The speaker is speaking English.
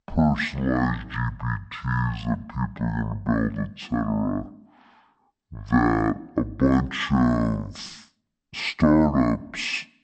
personalized GPTs that people are going to build, et etc. That a bunch of startups